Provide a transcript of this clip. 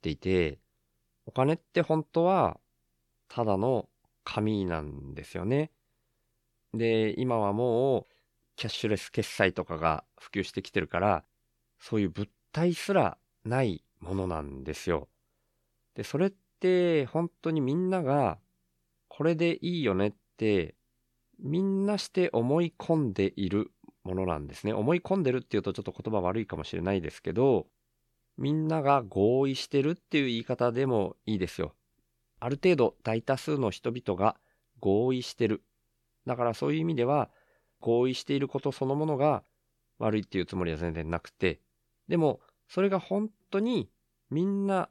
ていてお金って本当はただの紙なんですよねで今はもうキャッシュレス決済とかが普及してきてるからそういう物体すらないものなんですよでそれって本当にみんながこれでいいよねってみんなして思い込んでいるものなんですね。思い込んでるっていうとちょっと言葉悪いかもしれないですけど、みんなが合意してるっていう言い方でもいいですよ。ある程度大多数の人々が合意してる。だからそういう意味では合意していることそのものが悪いっていうつもりは全然なくて。でもそれが本当にみんな